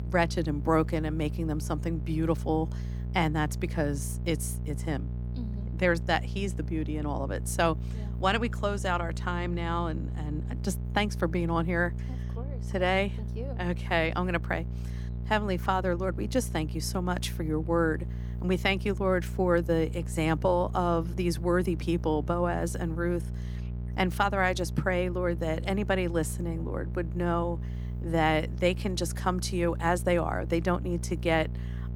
wretched and broken and making them something beautiful and that's because it's it's him Mm-hmm. There's that, he's the beauty in all of it. So, yeah. why don't we close out our time now? And and just thanks for being on here of course. today. Thank you. Okay, I'm going to pray. Heavenly Father, Lord, we just thank you so much for your word. And we thank you, Lord, for the example of these worthy people, Boaz and Ruth. And Father, I just pray, Lord, that anybody listening, Lord, would know that they can just come to you as they are. They don't need to get.